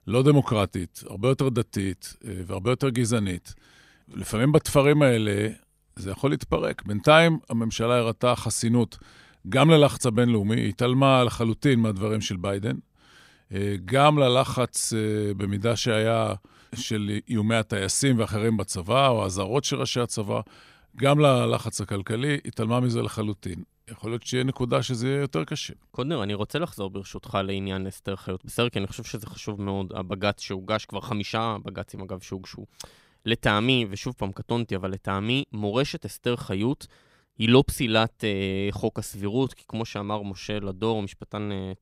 לא דמוקרטית, הרבה יותר דתית והרבה יותר גזענית. לפעמים בתפרים האלה זה יכול להתפרק. בינתיים הממשלה הראתה חסינות גם ללחץ הבינלאומי, היא התעלמה לחלוטין מהדברים של ביידן, גם ללחץ במידה שהיה של איומי הטייסים ואחרים בצבא, או האזהרות של ראשי הצבא, גם ללחץ הכלכלי, התעלמה מזה לחלוטין. יכול להיות שיהיה נקודה שזה יהיה יותר קשה. קודנר, אני רוצה לחזור ברשותך לעניין אסתר חיות. בסדר? כי אני חושב שזה חשוב מאוד. הבג"ץ שהוגש, כבר חמישה הבג"צים אגב שהוגשו. לטעמי, ושוב פעם קטונתי, אבל לטעמי, מורשת אסתר חיות היא לא פסילת אה, חוק הסבירות, כי כמו שאמר משה לדור, משפטן אה,